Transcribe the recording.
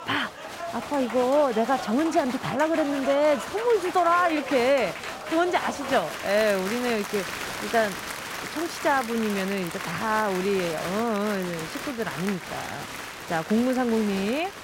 아빠 이거 내가 정은지한테 달라고 그랬는데 선물 주더라. 이렇게. 그 뭔지 아시죠? 예, 우리는 그 일단 청취자분이면 이제 다 우리예요. 어, 식구들 아닙니까? 자, 공무상공님,